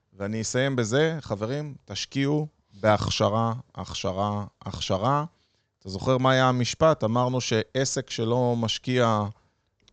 ואני אסיים בזה, חברים, תשקיעו. בהכשרה, הכשרה, הכשרה. אתה זוכר מה היה המשפט? אמרנו שעסק שלא משקיע